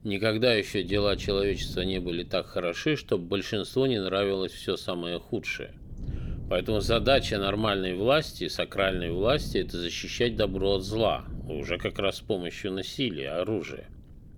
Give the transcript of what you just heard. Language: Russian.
никогда еще дела человечества не были так хороши, чтобы большинству не нравилось все самое худшее. Поэтому задача нормальной власти, сакральной власти, это защищать добро от зла, уже как раз с помощью насилия, оружия.